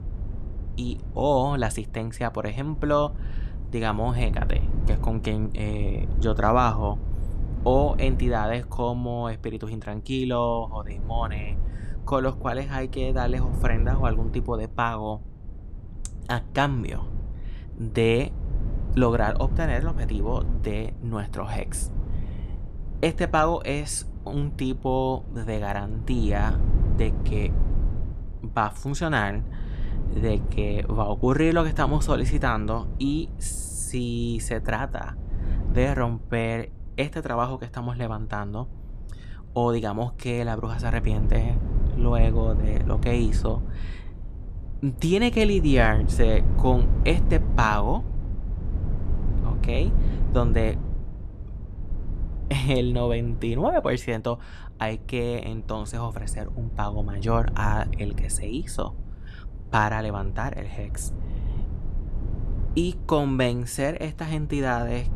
y o la asistencia por ejemplo digamos gk que es con quien eh, yo trabajo o entidades como espíritus intranquilos o demones con los cuales hay que darles ofrendas o algún tipo de pago a cambio de lograr obtener el objetivo de nuestros ex. Este pago es un tipo de garantía de que va a funcionar, de que va a ocurrir lo que estamos solicitando y si se trata de romper este trabajo que estamos levantando, o digamos que la bruja se arrepiente luego de lo que hizo, tiene que lidiarse con este pago, ¿ok? Donde el 99% hay que entonces ofrecer un pago mayor a el que se hizo para levantar el Hex. Y convencer estas entidades